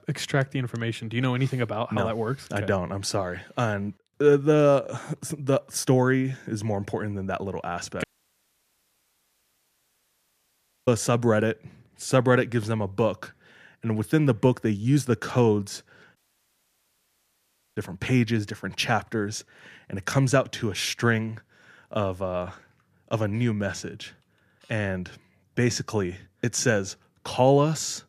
extract the information? Do you know anything about how no, that works? I okay. don't, I'm sorry. And uh, the, the story is more important than that little aspect. Gotcha. a subreddit. Subreddit gives them a book. And within the book, they use the codes different pages, different chapters. And it comes out to a string of, uh, of a new message and basically it says call us